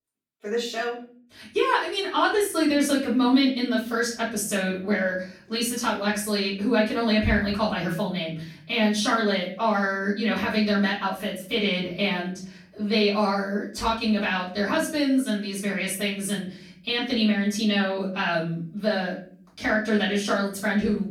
for this show yeah. I mean, obviously, there's like a moment in the first episode where Lisa Todd Wexley, who I can only apparently call by her full name, and Charlotte are, you know, having their Met outfits fitted and they are talking about their husbands and these various things. And Anthony Marantino, um, the character that is Charlotte's friend, who